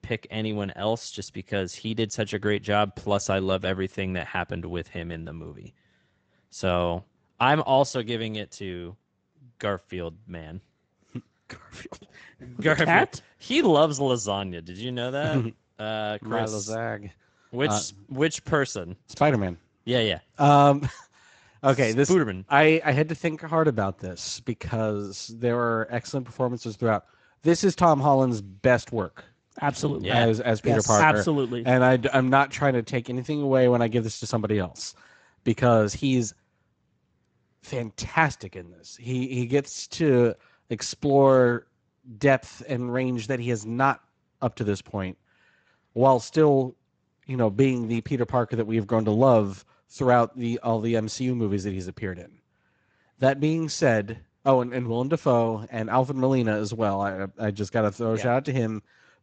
pick anyone else just because he did such a great job plus I love everything that happened with him in the movie. So, I'm also giving it to Garfield man. Garfield. With Garfield. He loves lasagna. Did you know that? Uh, Chris, Zag. Which, uh, which person? Spider Man, yeah, yeah. Um, okay, this, Spiderman. I, I had to think hard about this because there are excellent performances throughout. This is Tom Holland's best work, absolutely, yeah. as, as Peter yes. Parker. Absolutely, and I, I'm not trying to take anything away when I give this to somebody else because he's fantastic in this. He He gets to explore depth and range that he has not up to this point while still, you know, being the Peter Parker that we've grown to love throughout the, all the MCU movies that he's appeared in. That being said, oh, and, and Willem Dafoe and Alvin Molina as well, I I just gotta throw a yeah. shout out to him